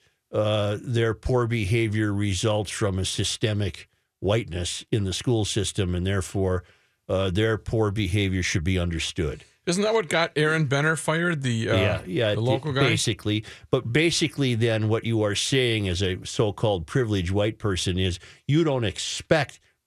uh, their poor behavior results from a systemic whiteness in the school system, and therefore uh, their poor behavior should be understood isn't that what got aaron benner fired the, uh, yeah, yeah, the local guy basically but basically then what you are saying as a so-called privileged white person is you don't expect